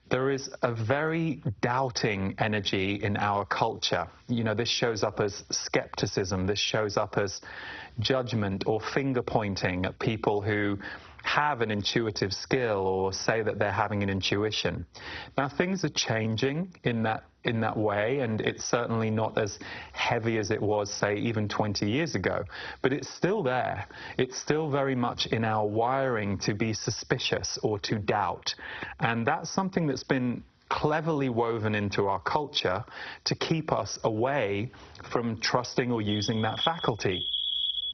There is a very doubting energy in our culture. You know, this shows up as skepticism, this shows up as judgment or finger pointing at people who have an intuitive skill or say that they're having an intuition. Now, things are changing in that, in that way, and it's certainly not as heavy as it was, say, even 20 years ago. But it's still there, it's still very much in our wiring to be suspicious or to doubt. And that's something that's been cleverly woven into our culture to keep us away from trusting or using that faculty.